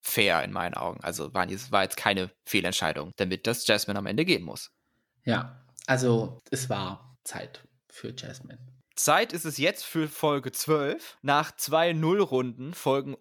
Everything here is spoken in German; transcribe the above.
fair in meinen Augen. Also waren, es war jetzt keine Fehlentscheidung, damit das Jasmine am Ende geben muss. Ja, also es war Zeit für Jasmine. Zeit ist es jetzt für Folge 12. Nach zwei Nullrunden Folgen